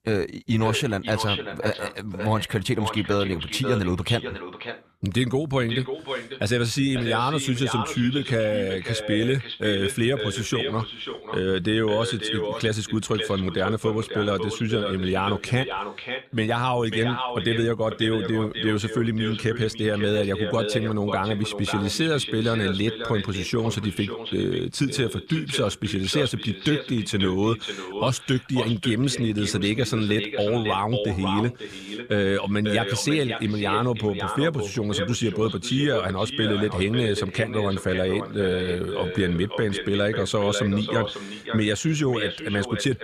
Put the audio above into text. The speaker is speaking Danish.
øh, i Nordsjælland, altså hvor øh, hans kvalitet er måske bedre ligger på 10'erne eller ude på kanten? Det er en god pointe. Altså jeg vil sige, at Emiliano synes jeg som type kan, kan spille øh, flere positioner det er jo også et klassisk udtryk for en moderne fodboldspiller og det synes jeg Emiliano kan men jeg har jo igen, og det ved jeg godt, det er, jo, det, er jo, det er jo selvfølgelig min kæphest, det her med, at jeg kunne godt tænke mig nogle gange, at vi specialiserede spillerne lidt på en position, så de fik øh, tid til at fordybe sig og specialisere sig og blive dygtige til noget. Også dygtigere end gennemsnittet, så det ikke er sådan lidt allround det hele. Øh, og men jeg kan se Emiliano på, på flere positioner, som du siger, både på Tiger, og han har også spillet lidt hængende, som kan hvor han falder ind øh, og bliver en midtbanespiller, ikke? og så også som nieren Men jeg synes jo, at, at man skulle til at